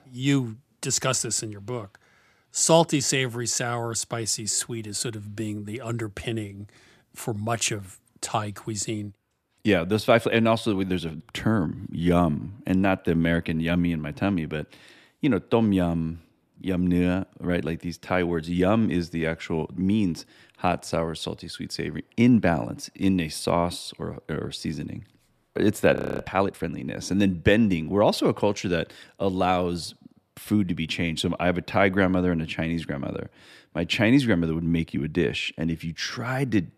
you discuss this in your book salty savory sour spicy sweet is sort of being the underpinning for much of thai cuisine yeah those five flavors. and also there's a term yum and not the american yummy in my tummy but you know tom yum Yum nua, right? Like these Thai words. Yum is the actual means hot, sour, salty, sweet, savory in balance in a sauce or, or seasoning. It's that palate friendliness. And then bending. We're also a culture that allows food to be changed. So I have a Thai grandmother and a Chinese grandmother. My Chinese grandmother would make you a dish. And if you tried to